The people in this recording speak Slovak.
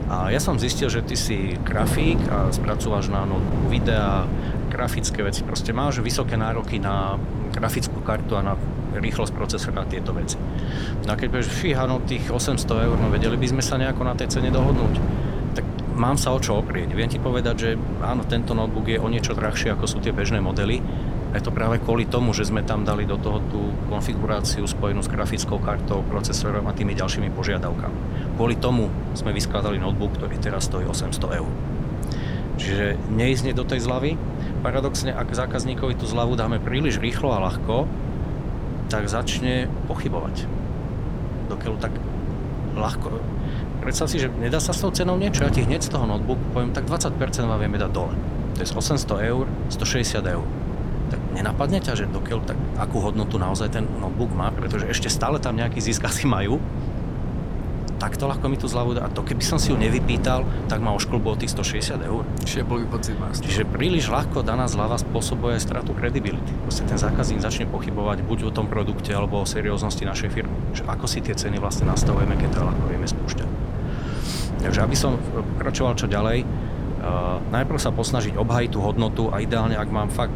A ja som zistil, že ty si grafik a spracúvaš na notebooku videa, grafické veci. Proste máš vysoké nároky na grafickú kartu a na rýchlosť procesora na tieto veci. No a keď budeš no tých 800 eur, no, vedeli by sme sa nejako na tej cene dohodnúť. Tak mám sa o čo oprieť. Viem ti povedať, že áno, tento notebook je o niečo drahší, ako sú tie bežné modely. A je to práve kvôli tomu, že sme tam dali do toho tú konfiguráciu spojenú s grafickou kartou, procesorom a tými ďalšími požiadavkami. Kvôli tomu sme vyskladali notebook, ktorý teraz stojí 800 eur. Čiže neizne do tej zlavy. Paradoxne, ak zákazníkovi tú zlavu dáme príliš rýchlo a ľahko, tak začne pochybovať. Dokelu tak ľahko... Predstav si, že nedá sa s tou cenou niečo. Ja ti hneď z toho notebooku poviem, tak 20% vám vieme dať dole. To je 800 eur, 160 eur tak nenapadne ťa, že dokiaľ tak akú hodnotu naozaj ten notebook má, pretože ešte stále tam nejaký asi majú, mm-hmm. tak to ľahko mi tú zlávu dá. A to, keby som si ju nevypýtal, tak má o o tých 160 eur. Čiže, bol by pocit Čiže príliš ľahko daná zláva spôsobuje aj stratu kredibility. Proste ten zákazník začne pochybovať buď o tom produkte, alebo o serióznosti našej firmy. Že ako si tie ceny vlastne nastavujeme, keď to ľahko vieme spúšťať. Takže aby som pokračoval čo ďalej, Uh, najprv sa posnažiť obhajiť tú hodnotu a ideálne, ak mám